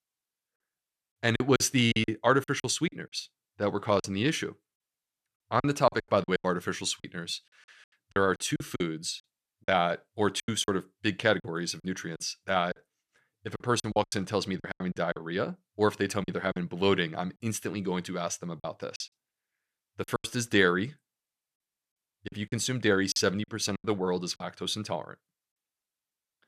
And it was the artificial sweeteners that were causing the issue. On the topic, by the way, of artificial sweeteners, there are two foods. That or two sort of big categories of nutrients that if a person walks in and tells me they're having diarrhea, or if they tell me they're having bloating, I'm instantly going to ask them about this. The first is dairy. If you consume dairy, 70% of the world is lactose intolerant.